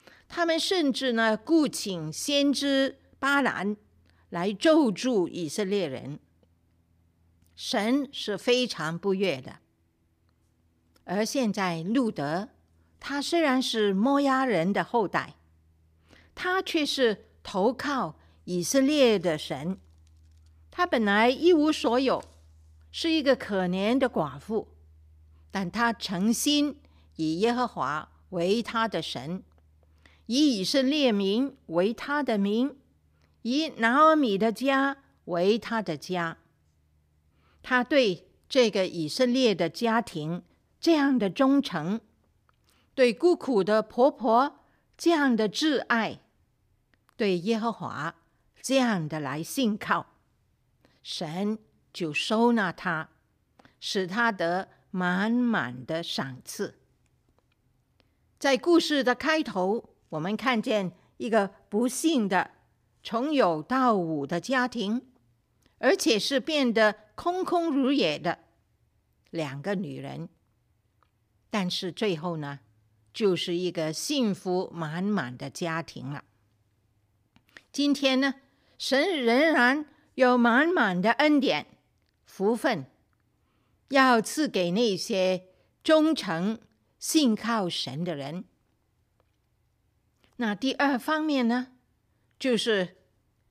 他们甚至呢，雇请先知巴兰来咒住以色列人。神是非常不悦的。而现在路德，他虽然是摩押人的后代，他却是投靠以色列的神。他本来一无所有，是一个可怜的寡妇，但他诚心以耶和华为他的神。以以色列民为他的民，以拿尔米的家为他的家。他对这个以色列的家庭这样的忠诚，对孤苦的婆婆这样的挚爱，对耶和华这样的来信靠，神就收纳他，使他得满满的赏赐。在故事的开头。我们看见一个不幸的从有到无的家庭，而且是变得空空如也的两个女人，但是最后呢，就是一个幸福满满的家庭了。今天呢，神仍然有满满的恩典、福分，要赐给那些忠诚信靠神的人。那第二方面呢，就是